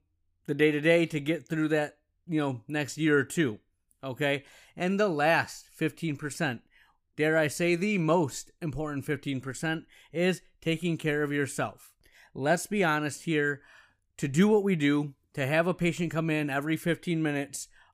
the day to day to get through that, you know, next year or two. Okay? And the last 15%, dare I say the most important 15%, is taking care of yourself. Let's be honest here, to do what we do, to have a patient come in every 15 minutes